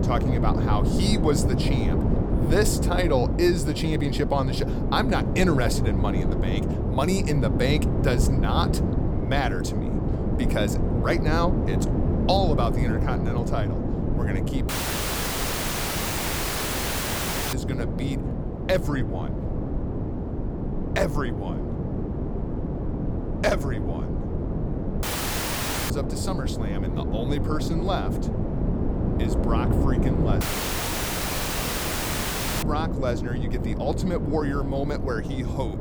talking about how he was the champ. This title is the championship on the show. I'm not interested in money in the bank. Money in the bank does not matter to me because right now it's all about the Intercontinental title. We're going to keep is going to beat everyone. Everyone. Everyone comes up to SummerSlam and the only person left is Brock freaking Lesnar Brock Lesnar you get the ultimate warrior moment where he ho-